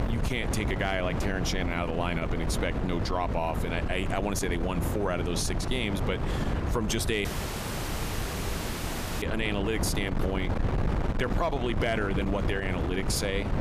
you can't take a guy like Terrence Shannon out of the lineup and expect no drop off. And I, I, I want to say they won four out of those six games, but from just a an analytics standpoint, they're probably better than what their analytics say.